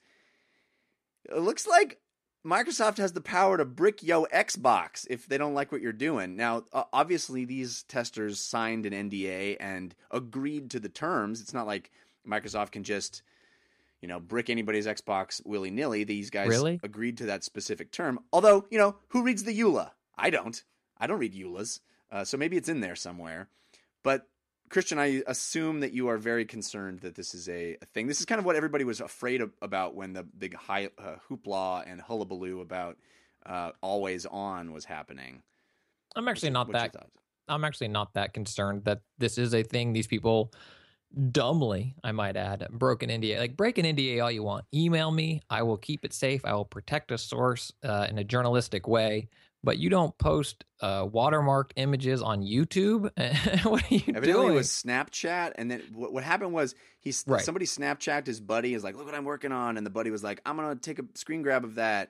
It looks like Microsoft has the power to brick your Xbox if they don't like what you're doing. Now, obviously these testers signed an NDA and agreed to the terms. It's not like Microsoft can just, you know, brick anybody's Xbox willy-nilly. These guys really? agreed to that specific term. Although, you know, who reads the EULA? I don't. I don't read EULAs. Uh, so maybe it's in there somewhere, but Christian, I assume that you are very concerned that this is a, a thing. This is kind of what everybody was afraid of, about when the big high uh, hoopla and hullabaloo about uh, always on was happening. I'm actually Which, not that. I'm actually not that concerned that this is a thing. These people, dumbly, I might add, broken India. Like break an NDA all you want. Email me. I will keep it safe. I will protect a source uh, in a journalistic way. But you don't post uh, watermarked images on YouTube. what are you Evidently doing? It was Snapchat, and then what, what happened was he right. somebody snapchat his buddy is like, "Look what I'm working on," and the buddy was like, "I'm gonna take a screen grab of that